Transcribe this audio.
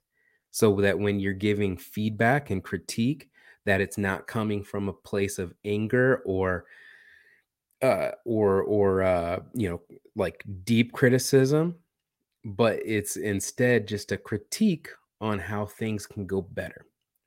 so that when you're giving feedback and critique that it's not coming from a place of anger or uh, or or uh, you know like deep criticism but it's instead just a critique on how things can go better